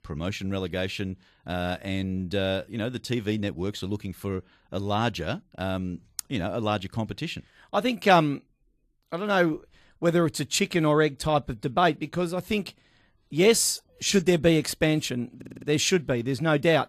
promotion relegation uh, and uh, you know the TV networks are looking for a larger um, you know a larger competition. I think. Um, I don't know whether it's a chicken or egg type of debate because I think, yes, should there be expansion? There should be, there's no